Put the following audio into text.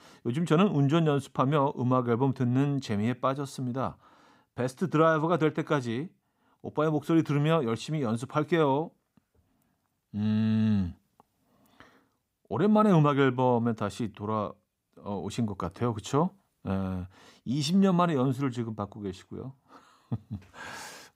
요즘 저는 운전 연습하며 음악 앨범 듣는 재미에 빠졌습니다. 베스트 드라이버가 될 때까지 오빠의 목소리 들으며 열심히 연습할게요. 음, 오랜만에 음악 앨범에 다시 돌아 어, 오신 것 같아요. 그렇죠? 20년 만에 연수를 지금 받고 계시고요.